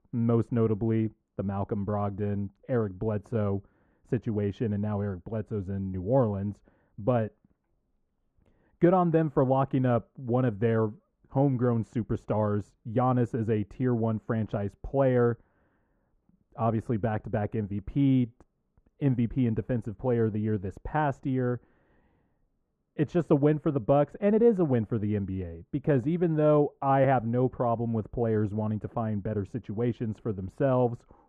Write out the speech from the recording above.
most notably the Malcolm Brogdon, Eric Bledsoe situation, and now Eric Bledsoe's in New Orleans. But good on them for locking up one of their homegrown superstars. Giannis is a tier 1 franchise player. Obviously back-to-back MVP MVP and defensive player of the year this past year. It's just a win for the Bucks and it is a win for the NBA because even though I have no problem with players wanting to find better situations for themselves